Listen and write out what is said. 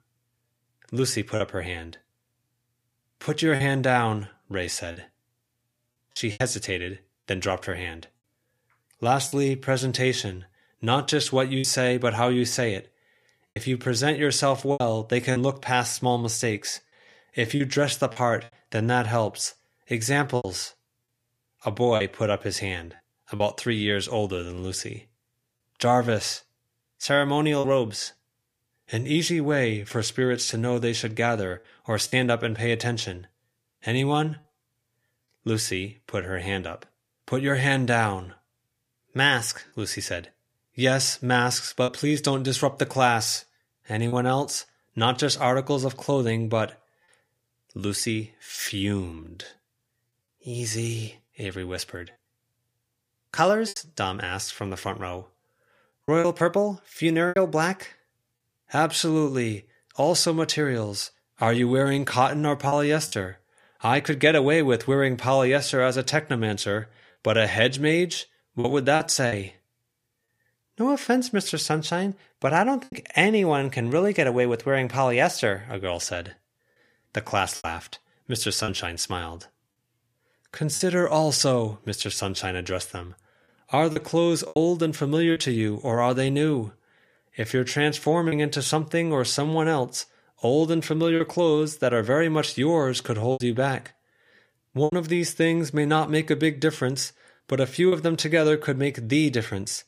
Lucy put up her hand. Put your hand down, Ray said. She hesitated, then dropped her hand. Lastly, presentation. Not just what you say, but how you say it. If you present yourself well, they can look past small mistakes. If you dress the part, then that helps. Examples. A boy put up his hand, about three years older than Lucy. Jarvis, ceremonial robes. An easy way for spirits to know they should gather or stand up and pay attention. Anyone? Lucy put her hand up. Put your hand down. Mask, Lucy said. Yes, masks, but please don't disrupt the class. Anyone else? Not just articles of clothing, but. Lucy fumed. Easy, Avery whispered. Colors? Dom asked from the front row. Royal purple, funereal black. Absolutely. Also, materials. Are you wearing cotton or polyester? I could get away with wearing polyester as a technomancer, but a hedge mage? What would that say? No offense, Mr. Sunshine, but I don't think anyone can really get away with wearing polyester, a girl said. The class laughed. Mr. Sunshine smiled. Consider also, Mr. Sunshine addressed them. Are the clothes old and familiar to you, or are they new? If you're transforming into something or someone else, old and familiar clothes that are very much yours could hold you back. One of these things may not make a big difference, but a few of them together could make the difference.